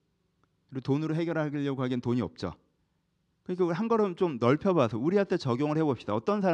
그리고 돈으로 해결하려고 하기에 돈이 없죠. 그러니까 한 걸음 좀 넓혀봐서 우리한테 적용을 해봅시다. 어떤